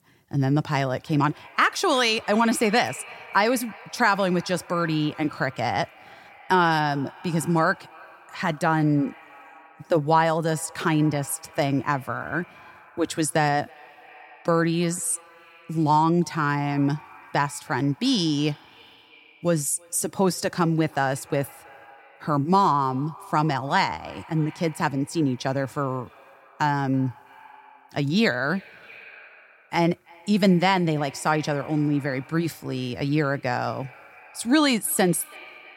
and then the pilot came on. Actually, I want to say this. I was traveling with just Bertie and Cricket um, because Mark had done the wildest kindest thing ever, which was that Bertie's longtime best friend B was supposed to come with us with her mom from LA and the kids haven't seen each other for um, a year and even then, they like saw each other only very briefly a year ago. It's really since